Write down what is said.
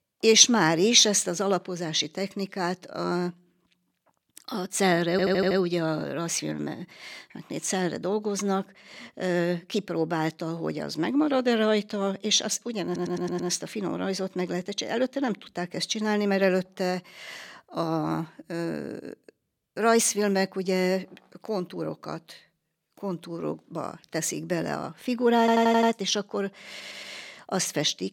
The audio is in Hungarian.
és már is ezt az alapozási technikát a, a re ugye a rajzfilmnek négy dolgoznak, kipróbálta, hogy az megmarad-e rajta, és az, ugyanezt a finom rajzot meg lehet csinálni. Előtte nem tudták ezt csinálni, mert előtte a, a rajzfilmek ugye kontúrokat, kontúrokba teszik bele a figurát, és akkor azt